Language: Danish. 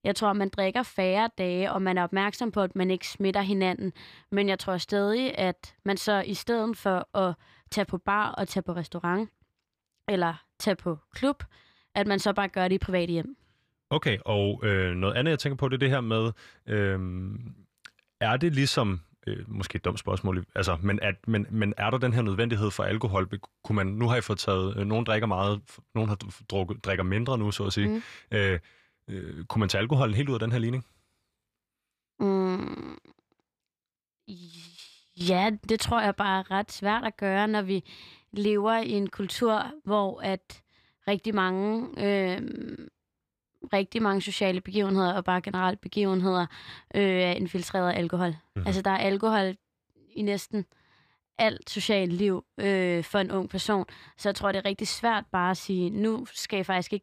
Jeg tror, at man drikker færre dage, og man er opmærksom på, at man ikke smitter hinanden. Men jeg tror stadig, at man så i stedet for at tage på bar og tage på restaurant, eller tage på klub, at man så bare gør det i privat hjem. Okay, og øh, noget andet, jeg tænker på, det er det her med... Øh er det ligesom, øh, måske et dumt spørgsmål, altså, men, er, men, men er der den her nødvendighed for alkohol? Kunne man, nu har jeg fået taget, nogen drikker meget, nogen har drikker mindre nu, så at sige. Mm. Øh, øh, kunne man tage alkoholen helt ud af den her ligning? Mm. Ja, det tror jeg bare er ret svært at gøre, når vi lever i en kultur, hvor at rigtig mange... Øh, rigtig mange sociale begivenheder, og bare generelt begivenheder, er øh, infiltreret af alkohol. Uh-huh. Altså, der er alkohol i næsten alt socialt liv øh, for en ung person. Så jeg tror, det er rigtig svært bare at sige, nu skal jeg faktisk